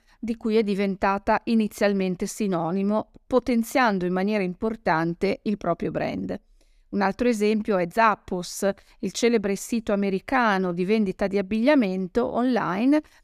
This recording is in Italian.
di cui è diventata inizialmente sinonimo, potenziando in maniera importante il proprio brand. Un altro esempio è Zappos, il celebre sito americano di vendita di abbigliamento online,